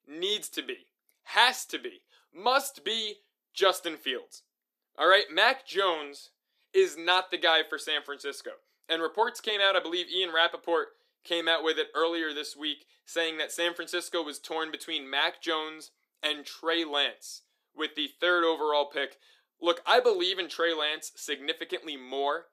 needs to be, has to be, must be Justin Fields. All right, Mac Jones is not the guy for San Francisco. And reports came out, I believe Ian Rappaport came out with it earlier this week saying that San Francisco was torn between Mac Jones and Trey Lance. With the third overall pick. Look, I believe in Trey Lance significantly more